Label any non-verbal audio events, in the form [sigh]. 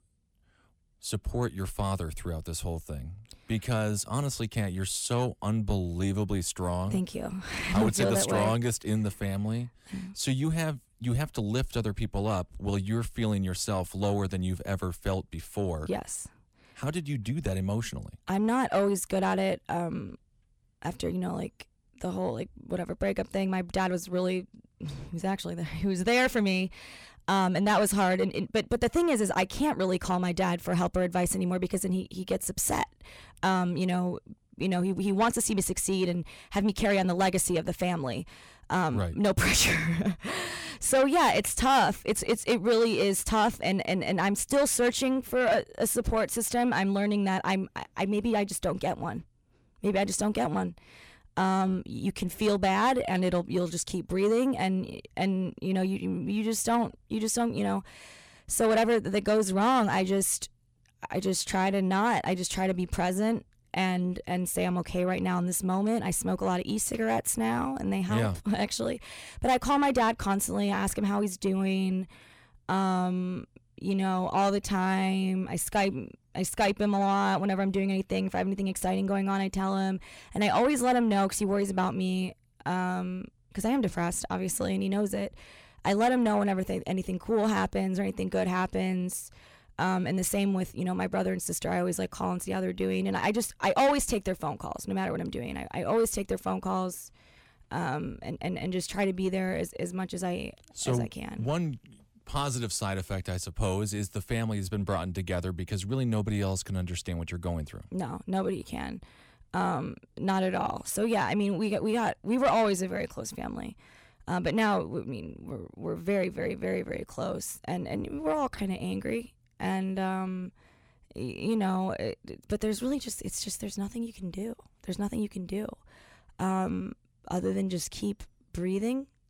support your father throughout this whole thing? Because honestly, Kat, you're so unbelievably strong. Thank you. I, I would say the strongest way. in the family. So you have you have to lift other people up while you're feeling yourself lower than you've ever felt before. Yes. How did you do that emotionally? I'm not always good at it. Um, after you know, like the whole like whatever breakup thing, my dad was really, he was actually there. he was there for me, um, and that was hard. And, and but but the thing is, is I can't really call my dad for help or advice anymore because then he, he gets upset. Um, you know, you know he, he wants to see me succeed and have me carry on the legacy of the family. Um, right. No pressure. [laughs] so yeah it's tough it's it's it really is tough and and, and i'm still searching for a, a support system i'm learning that i'm I, I maybe i just don't get one maybe i just don't get one um, you can feel bad and it'll you'll just keep breathing and and you know you you just don't you just don't you know so whatever th- that goes wrong i just i just try to not i just try to be present and, and say I'm okay right now in this moment. I smoke a lot of e-cigarettes now, and they help yeah. actually. But I call my dad constantly. I ask him how he's doing. Um, you know, all the time. I Skype. I Skype him a lot whenever I'm doing anything. If I have anything exciting going on, I tell him. And I always let him know because he worries about me because um, I am depressed, obviously, and he knows it. I let him know whenever th- anything cool happens or anything good happens. Um, and the same with you know my brother and sister, I always like call and see how they're doing and I just I always take their phone calls no matter what I'm doing. I, I always take their phone calls um, and, and and just try to be there as, as much as I so as I can. One positive side effect, I suppose is the family has been brought together because really nobody else can understand what you're going through. No, nobody can. Um, not at all. So yeah, I mean we got, we got we were always a very close family. Uh, but now I mean we're, we're very, very, very, very close and, and we're all kind of angry and um you know it, but there's really just it's just there's nothing you can do there's nothing you can do um other than just keep breathing